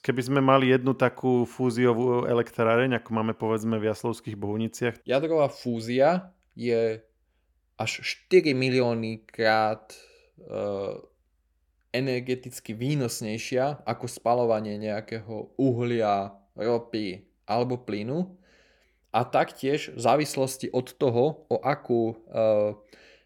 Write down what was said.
keby sme mali jednu takú fúziovú elektráreň, ako máme povedzme v Jaslovských bohuniciach? Jadrová fúzia je až 4 miliónkrát e, energeticky výnosnejšia ako spalovanie nejakého uhlia, ropy alebo plynu a taktiež v závislosti od toho, o akú e,